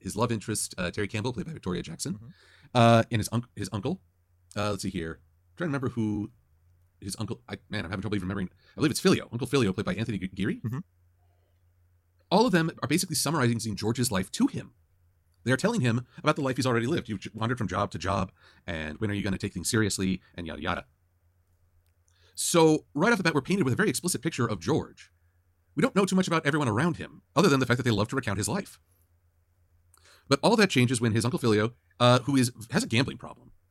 his love interest uh terry campbell played by victoria jackson mm-hmm. uh and his uncle his uncle uh let's see here I'm trying to remember who his uncle i man i'm having trouble even remembering i believe it's Filio. uncle Filio, played by anthony geary mm-hmm. all of them are basically summarizing george's life to him they are telling him about the life he's already lived. You've j- wandered from job to job, and when are you going to take things seriously? And yada yada. So right off the bat, we're painted with a very explicit picture of George. We don't know too much about everyone around him, other than the fact that they love to recount his life. But all that changes when his uncle Filio, uh, who is has a gambling problem